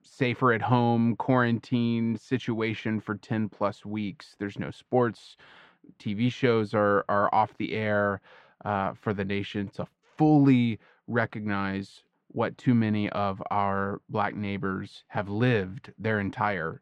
Safer at home, quarantine situation for ten plus weeks. There's no sports. TV shows are are off the air uh, for the nation to fully recognize what too many of our black neighbors have lived their entire